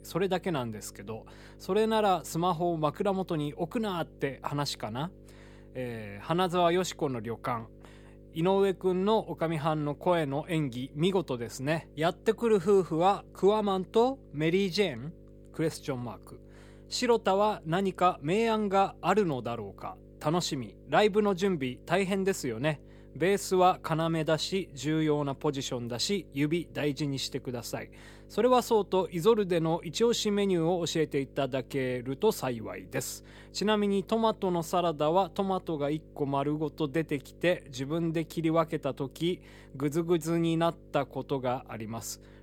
それだけなんですけどそれならスマホを枕元に置くなーって話かなえー、花沢よし子の旅館井上くんの女将班の声の演技見事ですねやってくる夫婦はクワマンとメリー・ジェーンクエスチョンマーク白田は何か明暗があるのだろうか楽しみ。ライブの準備大変ですよね。ベースは要だし、重要なポジションだし、指大事にしてください。それはそうと、イゾルでの一押しメニューを教えていただけると幸いです。ちなみにトマトのサラダはトマトが一個丸ごと出てきて、自分で切り分けた時、ぐずぐずになったことがあります